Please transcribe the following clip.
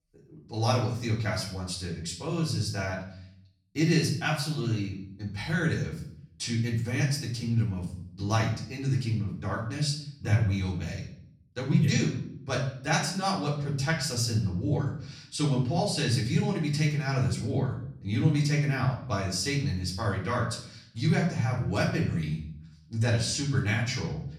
uh, a lot of what Theocast wants to expose is that it is absolutely imperative. To advance the kingdom of light into the kingdom of darkness, that mm-hmm. we obey, that we yeah. do, but that's not what protects us in the war. So when Paul says, if you don't wanna be taken out of this war and you don't wanna be taken out by Satan and his fiery darts, you have to have weaponry that is supernatural